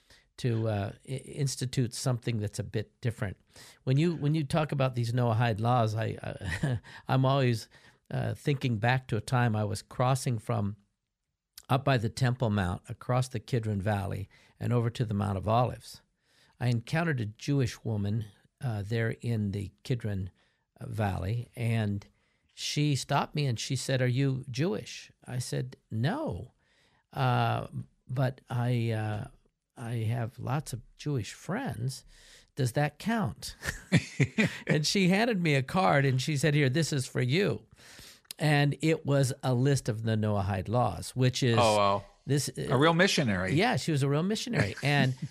to uh, institute something that's a bit different when you when you talk about these Noahide laws i uh, I'm always uh, thinking back to a time I was crossing from up by the Temple Mount across the Kidron Valley and over to the Mount of Olives I encountered a Jewish woman uh, there in the Kidron valley and she stopped me and she said, "Are you Jewish?" I said, "No, uh, but I uh, I have lots of Jewish friends. Does that count?" and she handed me a card and she said, "Here, this is for you." And it was a list of the Noahide laws, which is oh, uh, this, uh, a real missionary? Yeah, she was a real missionary. and